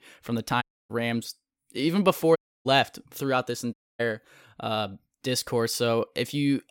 from the time Rams, even before left, throughout this entire uh, discourse. So if you,